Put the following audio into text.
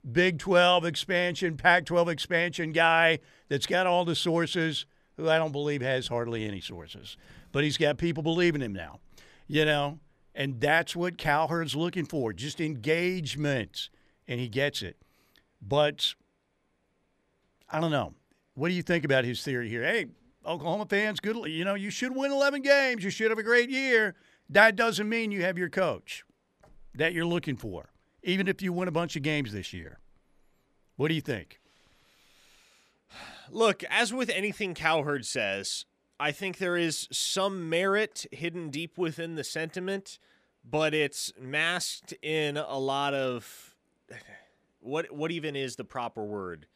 Big 12 expansion, Pac-12 expansion guy that's got all the sources, who I don't believe has hardly any sources. But he's got people believing him now, you know. And that's what Calhoun's looking for, just engagements. And he gets it. But I don't know. What do you think about his theory here? Hey – Oklahoma fans, good you know, you should win eleven games, you should have a great year. That doesn't mean you have your coach that you're looking for, even if you win a bunch of games this year. What do you think? Look, as with anything Cowherd says, I think there is some merit hidden deep within the sentiment, but it's masked in a lot of what what even is the proper word?